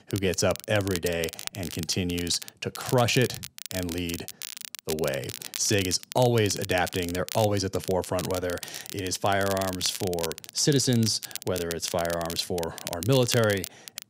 who gets up every day and continues to crush it and lead the way. SIG is always adapting. They're always at the forefront, whether it is firearms for citizens, whether it's firearms for our military,